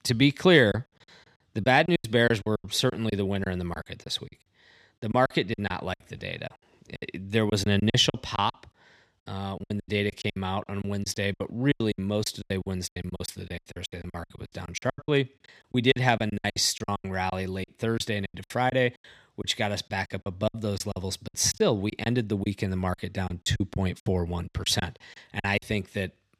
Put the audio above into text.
to be clear, the bad news bears were certainly the winner in the market this week. The market did not like the data. It, there was an initial pop uh, when the data came out on Wednesday, but really most of the day Wednesday and most of the day Thursday, the market was down sharply. We did have a nice strong rally late Thursday and into Friday, which got us back up above those levels, but still we ended the week in the market down 2.41%. And I think that.